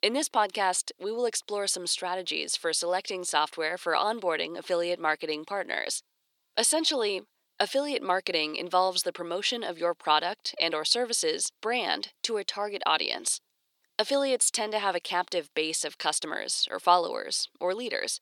In this podcast, we will explore some strategies for selecting software for onboarding affiliate marketing partners. Essentially, affiliate marketing involves the promotion of your product and or services brand to a target audience. Affiliates tend to have a captive base of customers or followers or leaders.